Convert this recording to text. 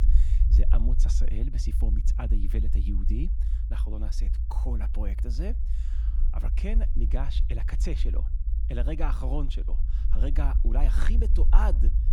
זה אמוץ עשאל בספרו מצעד האיוולת היהודי. אנחנו לא נעשה את כל הפרויקט הזה, אבל כן ניגש אל הקצה שלו. אל הרגע האחרון שלו, הרגע אולי הכי מתועד